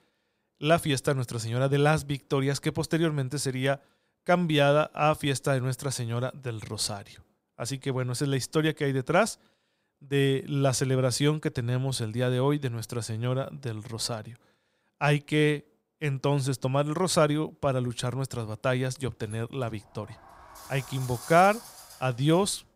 la fiesta de Nuestra Señora de las Victorias, que posteriormente sería cambiada a fiesta de Nuestra Señora del Rosario. Así que bueno, esa es la historia que hay detrás de la celebración que tenemos el día de hoy de Nuestra Señora del Rosario. Hay que entonces tomar el rosario para luchar nuestras batallas y obtener la victoria. Hay que invocar a Dios